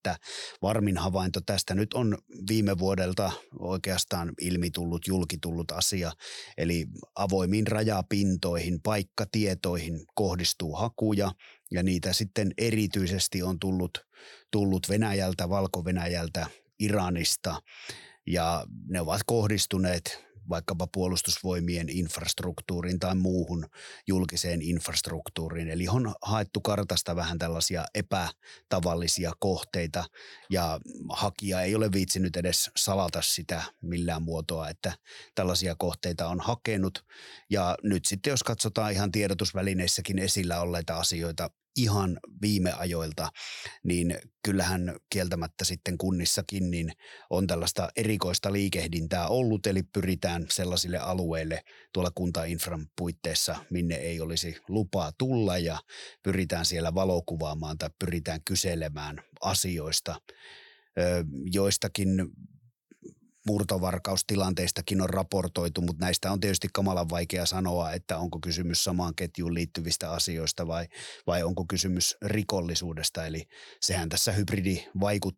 varmin havainto tästä nyt on viime vuodelta oikeastaan ilmitullut, julkitullut asia. Eli avoimiin rajapintoihin, paikkatietoihin kohdistuu hakuja – ja niitä sitten erityisesti on tullut, tullut Venäjältä, Valko-Venäjältä, Iranista. Ja ne ovat kohdistuneet vaikkapa puolustusvoimien infrastruktuuriin tai muuhun julkiseen infrastruktuuriin. Eli on haettu kartasta vähän tällaisia epätavallisia kohteita, ja hakija ei ole viitsinyt edes salata sitä millään muotoa, että tällaisia kohteita on hakenut. Ja nyt sitten jos katsotaan ihan tiedotusvälineissäkin esillä olleita asioita, ihan viime ajoilta, niin kyllähän kieltämättä sitten kunnissakin niin on tällaista erikoista liikehdintää ollut, eli pyritään sellaisille alueille tuolla kuntainfran puitteissa, minne ei olisi lupaa tulla ja pyritään siellä valokuvaamaan tai pyritään kyselemään asioista, joistakin Murtovarkaustilanteistakin on raportoitu, mutta näistä on tietysti kamalan vaikea sanoa, että onko kysymys samaan ketjuun liittyvistä asioista vai, vai onko kysymys rikollisuudesta. Eli sehän tässä